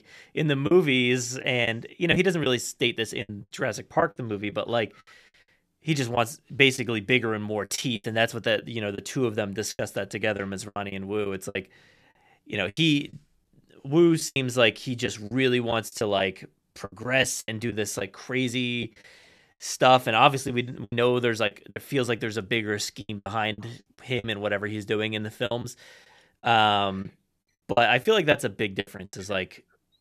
in the movies and you know he doesn't really state this in Jurassic Park the movie but like he just wants basically bigger and more teeth and that's what that you know the two of them discuss that together Mizrani and Wu it's like you know he Wu seems like he just really wants to like progress and do this like crazy stuff and obviously we we know there's like there feels like there's a bigger scheme behind him and whatever he's doing in the films, um, but I feel like that's a big difference is like